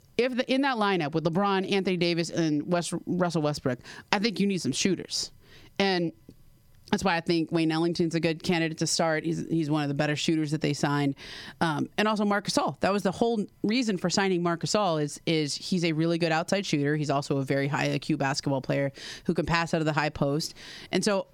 If the, in that lineup with LeBron, Anthony Davis, and Wes, Russell Westbrook, I think you need some shooters, and that's why I think Wayne Ellington's a good candidate to start. He's, he's one of the better shooters that they signed, um, and also Marcus All. That was the whole reason for signing Marcus All is is he's a really good outside shooter. He's also a very high IQ basketball player who can pass out of the high post. And so